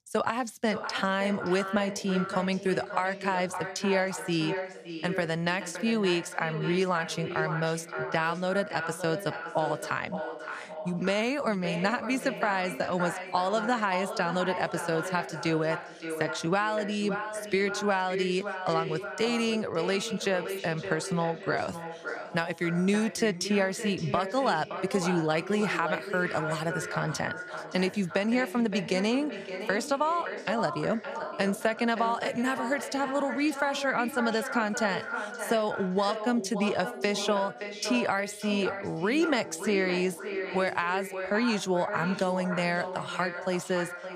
So I have spent time with my team combing through the archives of TRC. And for the next few weeks, I'm relaunching our most downloaded episodes of all time. You may or may not be surprised that almost all of the highest downloaded episodes have to do with sexuality, spirituality, along with dating, relationships, and personal growth. Now, if you're new to TRC, buckle up because you likely haven't heard a lot of this content. And if you've been here from the beginning, first of all, I love you. And second of all, it never hurts to have a little refresher on some of this content. So welcome to the official TRC remix series, where as per usual, I'm going there, the hard places,